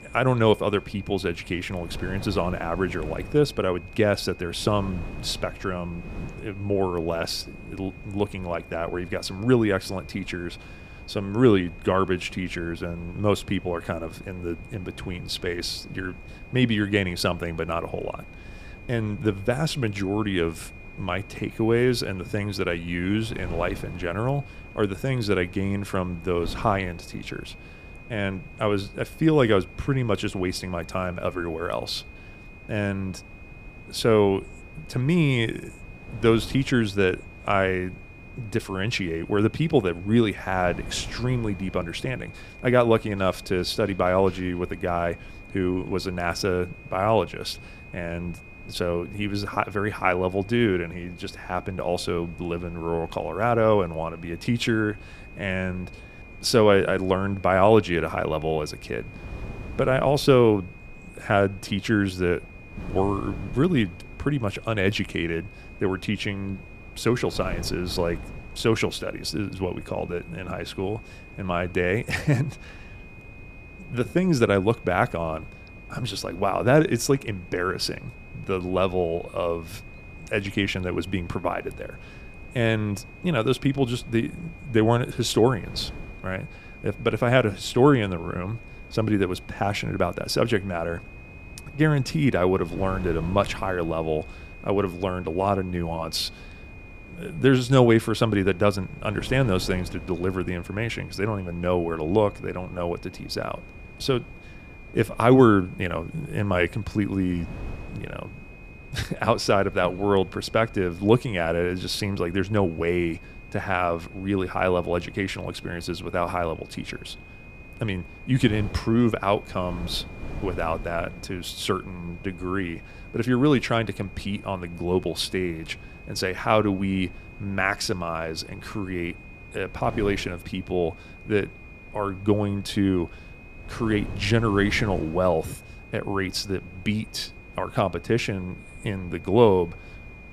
I don't know if other people's educational experiences on average are like this, but I would guess that there's some spectrum, more or less, looking like that, where you've got some really excellent teachers some really garbage teachers and most people are kind of in the in between space you're maybe you're gaining something but not a whole lot and the vast majority of my takeaways and the things that I use in life in general are the things that I gain from those high end teachers and I was I feel like I was pretty much just wasting my time everywhere else and so to me those teachers that I Differentiate were the people that really had extremely deep understanding. I got lucky enough to study biology with a guy who was a NASA biologist. And so he was a high, very high level dude. And he just happened to also live in rural Colorado and want to be a teacher. And so I, I learned biology at a high level as a kid. But I also had teachers that were really pretty much uneducated that were teaching social sciences like social studies is what we called it in high school in my day and the things that i look back on i'm just like wow that it's like embarrassing the level of education that was being provided there and you know those people just they they weren't historians right if, but if i had a historian in the room somebody that was passionate about that subject matter guaranteed i would have learned at a much higher level i would have learned a lot of nuance there's no way for somebody that doesn't understand those things to deliver the information because they don't even know where to look, they don't know what to tease out. So if I were, you know, in my completely, you know, outside of that world perspective looking at it it just seems like there's no way to have really high level educational experiences without high level teachers. I mean, you could improve outcomes without that to a certain degree, but if you're really trying to compete on the global stage, and say how do we maximize and create a population of people that are going to create generational wealth at rates that beat our competition in the globe